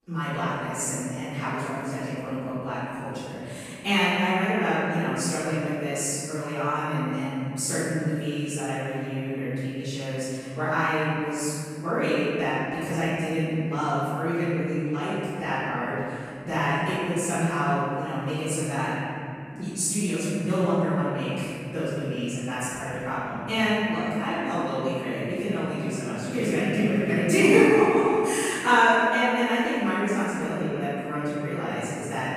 my blackness and and how it's representing quote unquote black culture and I write about you know struggling with this early on and and certain movies that I reviewed or TV shows where I was worried that because I didn't love or even really like that art that it would somehow you know make it so that studios would no longer want to make those movies and that's part of the problem. Mm-hmm. And look, I'm a lowly critic. We can only do so much. Studios are gonna do what they're gonna do. um and, and I think my responsibility, what I've grown to realize is that